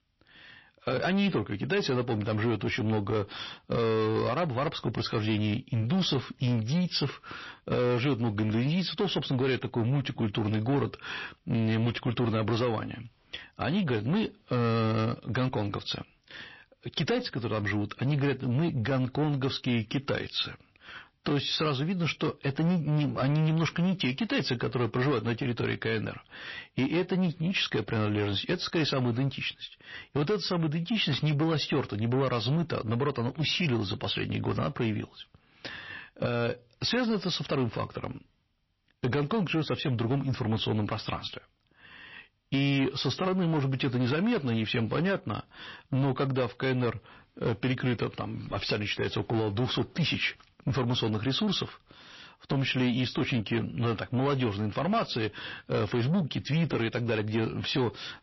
Они не только китайцы, я напомню, там живет очень много арабов, арабского происхождения, индусов, индийцев, живет много индийцев. То, собственно говоря, такой мультикультурный город, мультикультурное образование. Они говорят, мы гонконговцы. Китайцы, которые там живут, они говорят, мы гонконговские китайцы. То есть сразу видно, что это не, не, они немножко не те китайцы, которые проживают на территории КНР. И это не этническая принадлежность, это, скорее, самоидентичность. И вот эта самоидентичность не была стерта, не была размыта, наоборот, она усилилась за последние годы, она проявилась. Связано это со вторым фактором. Гонконг живет совсем в другом информационном пространстве. И со стороны, может быть, это незаметно, не всем понятно, но когда в КНР перекрыто, там, официально считается, около 200 тысяч информационных ресурсов в том числе и источники ну, молодежной информации фейсбуке Twitter и так далее где все